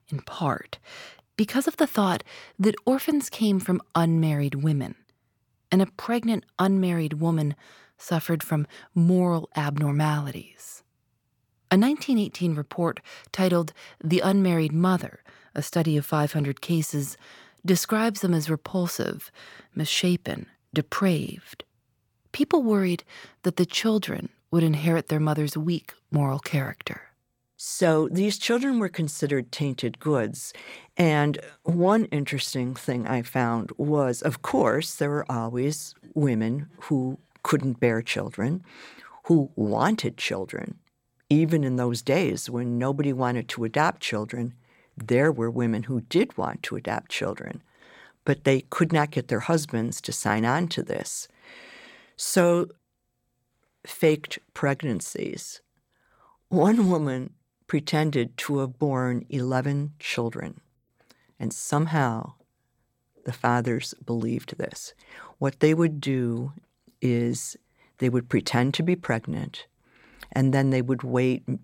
in part, because of the thought that orphans came from unmarried women and a pregnant unmarried woman suffered from moral abnormalities a 1918 report titled the unmarried mother a study of 500 cases describes them as repulsive misshapen depraved people worried that the children would inherit their mother's weak moral character so, these children were considered tainted goods. And one interesting thing I found was of course, there were always women who couldn't bear children, who wanted children. Even in those days when nobody wanted to adopt children, there were women who did want to adopt children, but they could not get their husbands to sign on to this. So, faked pregnancies. One woman pretended to have borne 11 children. and somehow the fathers believed this. what they would do is they would pretend to be pregnant and then they would wait